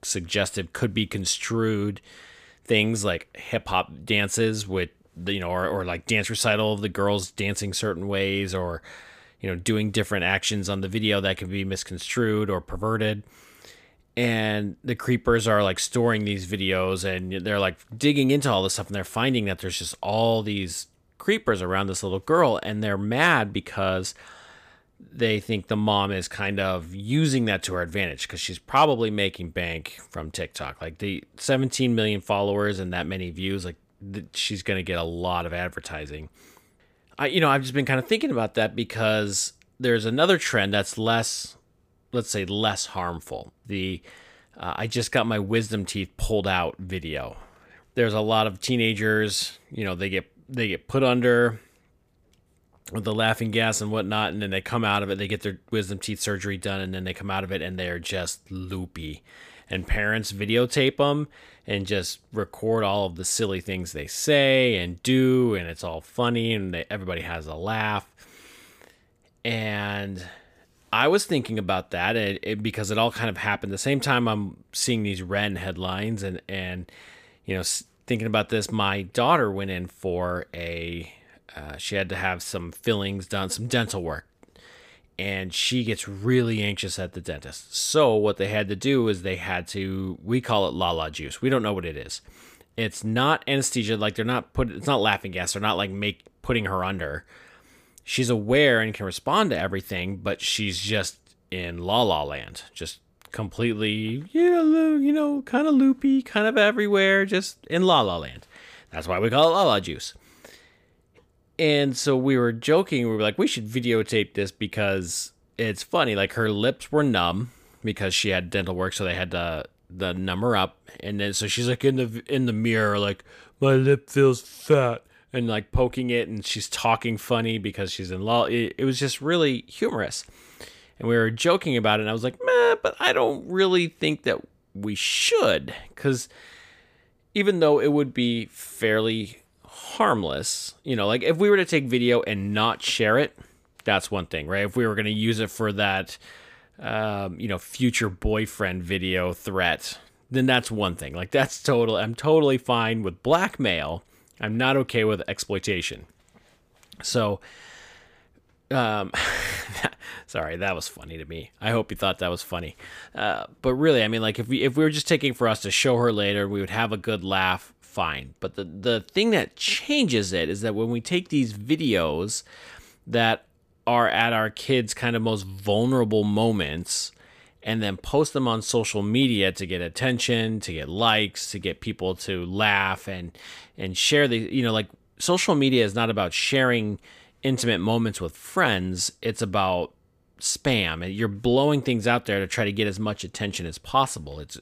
suggestive could be construed things like hip hop dances with you know or, or like dance recital of the girls dancing certain ways or you know, doing different actions on the video that could be misconstrued or perverted. And the creepers are like storing these videos and they're like digging into all this stuff and they're finding that there's just all these creepers around this little girl. And they're mad because they think the mom is kind of using that to her advantage because she's probably making bank from TikTok. Like the 17 million followers and that many views, like th- she's going to get a lot of advertising. I, you know I've just been kind of thinking about that because there's another trend that's less let's say less harmful. the uh, I just got my wisdom teeth pulled out video. There's a lot of teenagers you know they get they get put under with the laughing gas and whatnot and then they come out of it they get their wisdom teeth surgery done and then they come out of it and they are just loopy. And parents videotape them and just record all of the silly things they say and do. And it's all funny and they, everybody has a laugh. And I was thinking about that it, it, because it all kind of happened the same time I'm seeing these Ren headlines and, and you know thinking about this. My daughter went in for a, uh, she had to have some fillings done, some dental work and she gets really anxious at the dentist so what they had to do is they had to we call it la-la juice we don't know what it is it's not anesthesia like they're not putting it's not laughing gas they're not like make putting her under she's aware and can respond to everything but she's just in la-la land just completely yellow, you know kind of loopy kind of everywhere just in la-la land that's why we call it la-la juice and so we were joking we were like we should videotape this because it's funny like her lips were numb because she had dental work so they had to the number up and then so she's like in the in the mirror like my lip feels fat and like poking it and she's talking funny because she's in law. Lo- it, it was just really humorous and we were joking about it and i was like Meh, but i don't really think that we should because even though it would be fairly harmless you know like if we were to take video and not share it that's one thing right if we were going to use it for that um, you know future boyfriend video threat then that's one thing like that's total i'm totally fine with blackmail i'm not okay with exploitation so um, sorry that was funny to me i hope you thought that was funny uh, but really i mean like if we, if we were just taking for us to show her later we would have a good laugh Fine. But the the thing that changes it is that when we take these videos that are at our kids kind of most vulnerable moments and then post them on social media to get attention, to get likes, to get people to laugh and, and share the you know, like social media is not about sharing intimate moments with friends, it's about spam. And you're blowing things out there to try to get as much attention as possible. It's